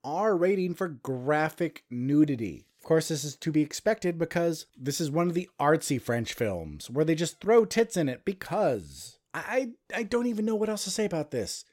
R rating for graphic nudity. Of course, this is to be expected because this is one of the artsy French films where they just throw tits in it because. I, I don't even know what else to say about this.